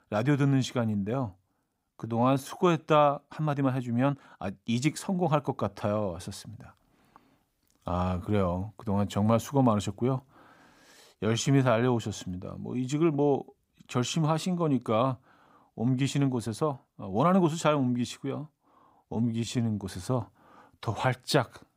라디오 듣는 시간인데요. 그동안 수고했다 한마디만 해주면 아, 이직 성공할 것 같아요. 왔었습니다. 아 그래요. 그동안 정말 수고 많으셨고요. 열심히 달려오셨습니다. 뭐 이직을 뭐 결심하신 거니까 옮기시는 곳에서 원하는 곳을 잘 옮기시고요. 옮기시는 곳에서 더 활짝